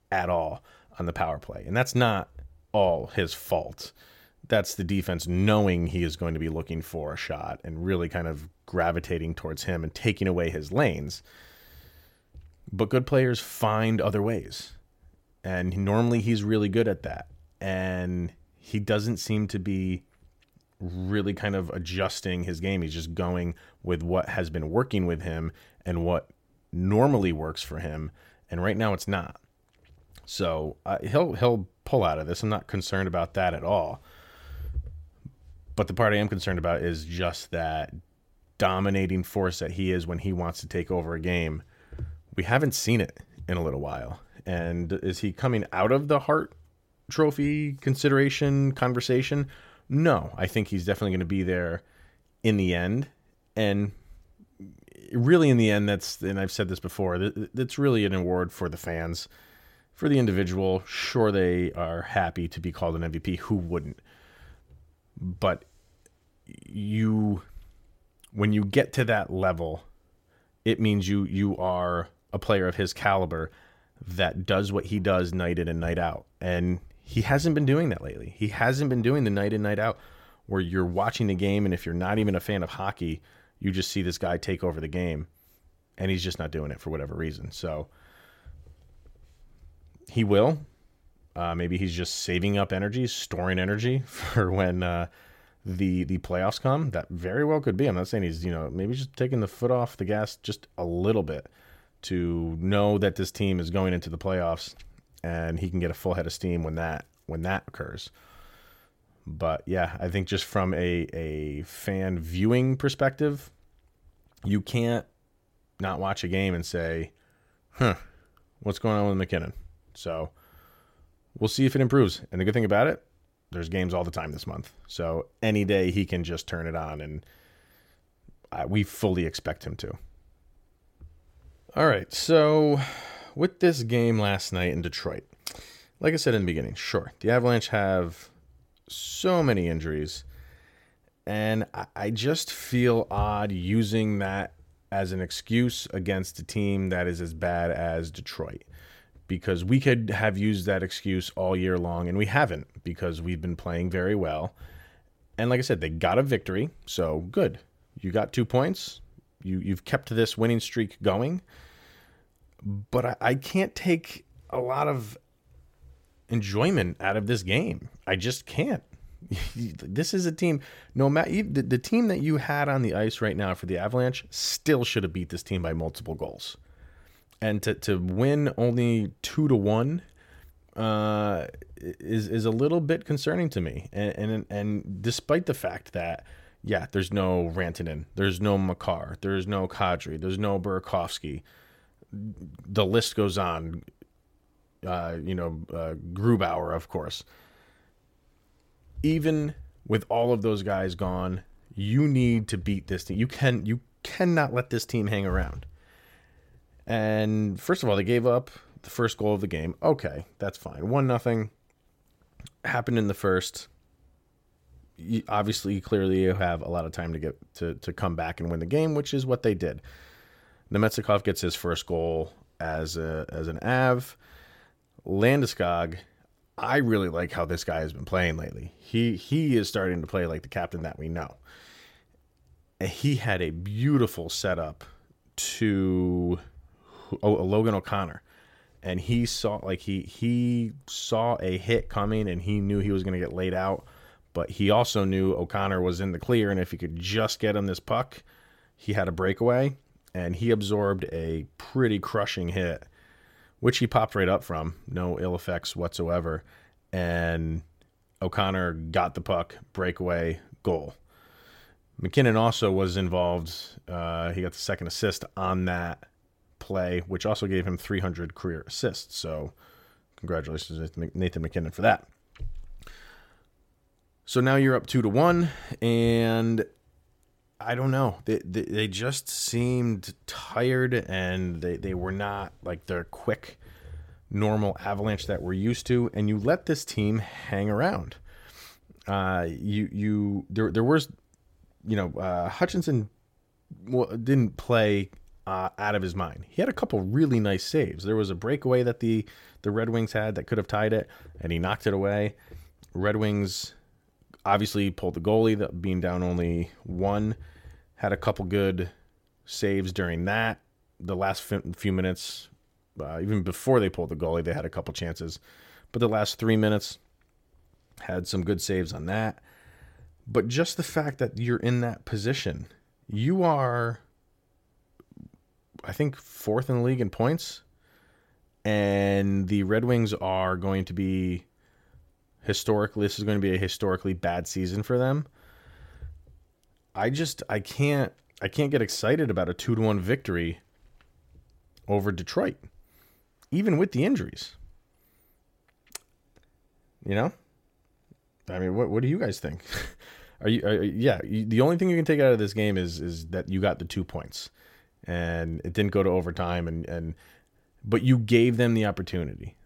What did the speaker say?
at all on the power play. and that's not all his fault. That's the defense knowing he is going to be looking for a shot and really kind of gravitating towards him and taking away his lanes. But good players find other ways. And normally he's really good at that. and he doesn't seem to be, really kind of adjusting his game he's just going with what has been working with him and what normally works for him and right now it's not. so uh, he'll he'll pull out of this I'm not concerned about that at all but the part I am concerned about is just that dominating force that he is when he wants to take over a game we haven't seen it in a little while and is he coming out of the heart trophy consideration conversation? no i think he's definitely going to be there in the end and really in the end that's and i've said this before that's really an award for the fans for the individual sure they are happy to be called an mvp who wouldn't but you when you get to that level it means you you are a player of his caliber that does what he does night in and night out and he hasn't been doing that lately. He hasn't been doing the night in, night out, where you're watching the game, and if you're not even a fan of hockey, you just see this guy take over the game, and he's just not doing it for whatever reason. So he will. Uh, maybe he's just saving up energy, storing energy for when uh, the the playoffs come. That very well could be. I'm not saying he's you know maybe he's just taking the foot off the gas just a little bit to know that this team is going into the playoffs. And he can get a full head of steam when that when that occurs. But yeah, I think just from a, a fan viewing perspective, you can't not watch a game and say, Huh, what's going on with McKinnon? So we'll see if it improves. And the good thing about it, there's games all the time this month. So any day he can just turn it on. And I, we fully expect him to. All right. So with this game last night in Detroit. Like I said in the beginning, sure. The Avalanche have so many injuries and I just feel odd using that as an excuse against a team that is as bad as Detroit. Because we could have used that excuse all year long and we haven't because we've been playing very well. And like I said, they got a victory, so good. You got 2 points. You you've kept this winning streak going. But I can't take a lot of enjoyment out of this game. I just can't. this is a team. No matter the team that you had on the ice right now for the Avalanche, still should have beat this team by multiple goals. And to, to win only two to one, uh, is is a little bit concerning to me. And, and and despite the fact that yeah, there's no Rantanen, there's no Makar, there's no Kadri, there's no Burakovsky. The list goes on, uh, you know, uh, Grubauer, of course. Even with all of those guys gone, you need to beat this team. You can, you cannot let this team hang around. And first of all, they gave up the first goal of the game. Okay, that's fine. One nothing happened in the first. Obviously, clearly, you have a lot of time to get to, to come back and win the game, which is what they did. Nemetsikov gets his first goal as a, as an Av. Landeskog, I really like how this guy has been playing lately. He he is starting to play like the captain that we know. And he had a beautiful setup to oh, Logan O'Connor, and he saw like he he saw a hit coming and he knew he was going to get laid out, but he also knew O'Connor was in the clear and if he could just get him this puck, he had a breakaway. And he absorbed a pretty crushing hit, which he popped right up from. No ill effects whatsoever. And O'Connor got the puck, breakaway, goal. McKinnon also was involved. Uh, he got the second assist on that play, which also gave him 300 career assists. So congratulations, to Nathan McKinnon, for that. So now you're up two to one. And. I don't know. They, they, they just seemed tired, and they, they were not like their quick, normal avalanche that we're used to. And you let this team hang around. Uh, you you there there was, you know, uh, Hutchinson didn't play uh, out of his mind. He had a couple really nice saves. There was a breakaway that the the Red Wings had that could have tied it, and he knocked it away. Red Wings obviously pulled the goalie that being down only one. Had a couple good saves during that. The last few minutes, uh, even before they pulled the goalie, they had a couple chances. But the last three minutes had some good saves on that. But just the fact that you're in that position, you are, I think, fourth in the league in points. And the Red Wings are going to be historically, this is going to be a historically bad season for them. I just I can't I can't get excited about a 2 to 1 victory over Detroit even with the injuries. You know? I mean, what, what do you guys think? are you, are, are, yeah, you, the only thing you can take out of this game is is that you got the two points and it didn't go to overtime and, and but you gave them the opportunity.